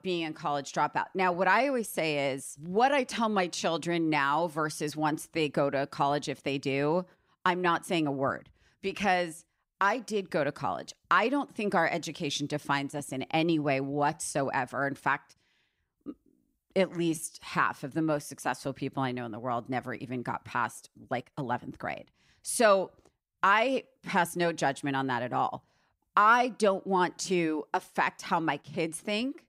being a college dropout now what i always say is what i tell my children now versus once they go to college if they do i'm not saying a word because I did go to college. I don't think our education defines us in any way whatsoever. In fact, at least half of the most successful people I know in the world never even got past like 11th grade. So I pass no judgment on that at all. I don't want to affect how my kids think